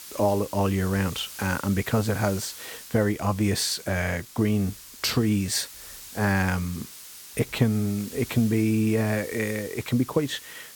all, all year round, uh, and because it has very obvious uh, green trees, um, it can it can be uh, it can be quite